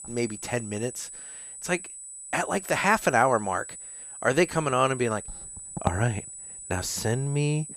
maybe ten minutes. It's like at like the half an hour mark, are they coming on and being like, "All right, now send me